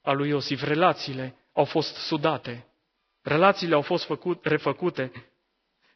a lui Iosif, relațiile au fost sudate, relațiile au fost refăcute,